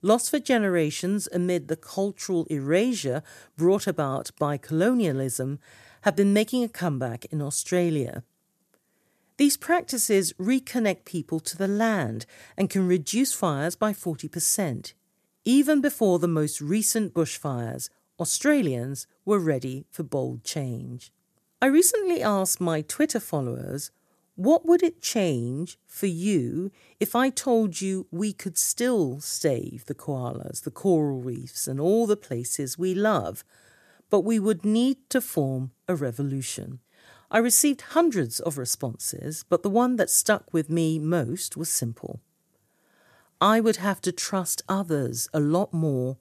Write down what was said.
lost for generations amid the cultural erasure brought about by colonialism, have been making a comeback in Australia. These practices reconnect people to the land and can reduce fires by 40%. Even before the most recent bushfires, Australians were ready for bold change. I recently asked my Twitter followers, what would it change for you if I told you we could still save the koalas, the coral reefs and all the places we love, but we would need to form a revolution? I received hundreds of responses, but the one that stuck with me most was simple. I would have to trust others a lot more